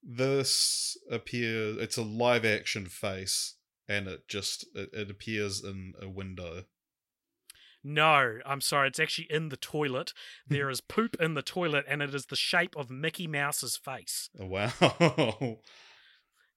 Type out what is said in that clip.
this appears. It's a live action face, and it just it, it appears in a window. No, I'm sorry. It's actually in the toilet. There is poop in the toilet, and it is the shape of Mickey Mouse's face. Oh, wow.